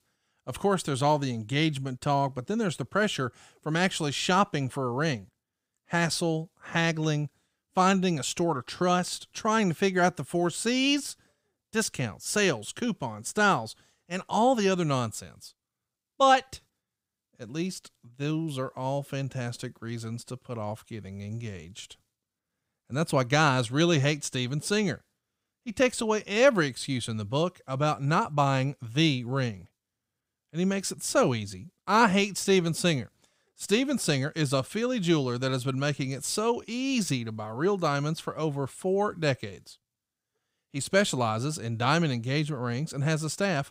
Of course, there's all the engagement talk, but then there's the pressure from actually shopping for a ring, hassle, haggling. Finding a store to trust, trying to figure out the four C's, discounts, sales, coupons, styles, and all the other nonsense. But at least those are all fantastic reasons to put off getting engaged. And that's why guys really hate Steven Singer. He takes away every excuse in the book about not buying the ring. And he makes it so easy. I hate Steven Singer. Steven Singer is a Philly jeweler that has been making it so easy to buy real diamonds for over four decades. He specializes in diamond engagement rings and has a staff